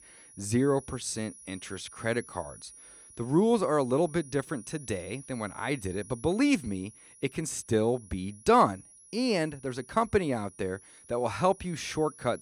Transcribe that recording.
0% interest credit cards. The rules are a little bit different today than when I did it, but believe me, it can still be done. And there's a company out there that will help you shortcut